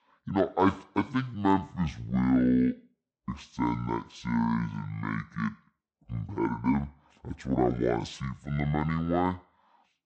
you know i, I think memphis will extend that series and make it competitive that's what i want to see from them anyway